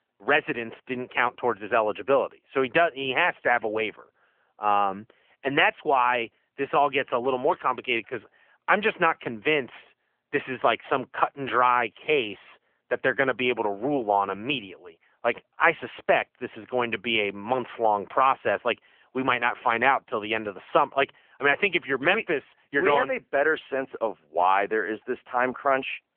residence didn't count towards his eligibility. So he does he has to have a waiver. Um, and that's why this all gets a little more complicated cuz i'm just not convinced this is like some cut and dry case that they're going to be able to rule on immediately like i suspect this is going to be a months long process like we might not find out till the end of the summer like i mean i think if you're do memphis we, you're do going we have a better sense of why there is this time crunch